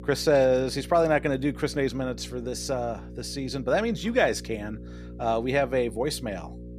Chris says he's probably not going to do Chris Mays minutes for this uh, this season, but that means you guys can. Uh, we have a voicemail